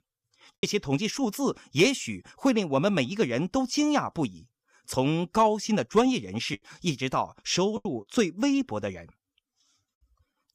。这些统计数字也许会令我们每一个人都惊讶不已。从高薪的专业人士一直到收入最微薄的人